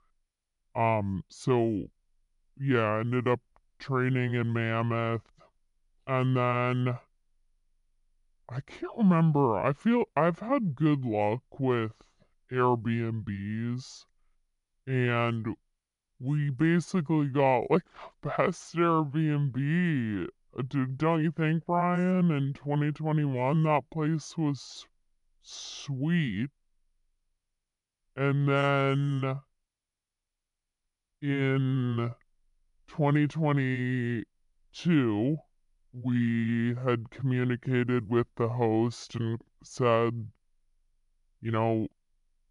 Um, So, yeah, ended up training in Mammoth. And then I can't remember. I feel I've had good luck with Airbnbs, and we basically got like the best Airbnb. Don't you think, Brian, in 2021, that place was sweet? And then in 2020. Two, we had communicated with the host and said, you know,